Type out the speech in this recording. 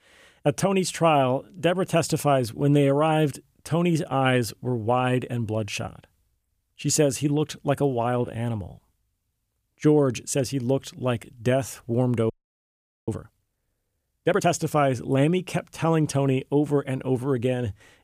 At Tony's trial, Deborah testifies when they arrived, Tony's eyes were wide and bloodshot. She says he looked like a wild animal. George says he looked like death warmed over. Deborah testifies Lammy kept telling Tony over and over again,